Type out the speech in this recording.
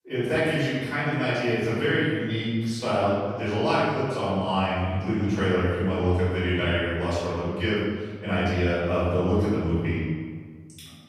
if that gives you kind of an idea, it's a very unique style. There's a lot of clips online, including the trailer, if you want to look up Video Diary of Lost Girl, that would give an idea of the look of the